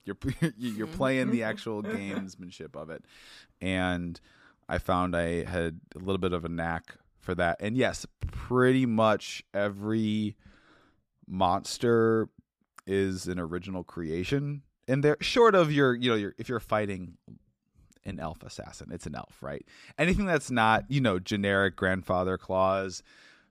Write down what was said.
you're you're playing the actual gamesmanship of it and I found I had a little bit of a knack for that and yes pretty much every monster is an original creation and they're short of your you know your if you're fighting an elf assassin it's an elf right anything that's not you know generic grandfather clause